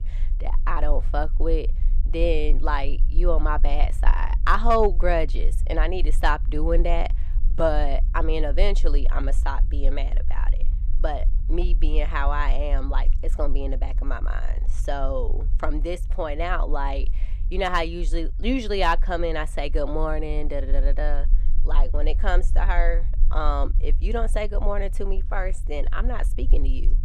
that i don't fuck with then like you on my bad side. I hold grudges and I need to stop doing that. But I mean eventually I'ma stop being mad about it. But me being how I am, like, it's gonna be in the back of my mind. So from this point out, like, you know how usually usually I come in, I say good morning, da da da. Like when it comes to her, um, if you don't say good morning to me first, then I'm not speaking to you.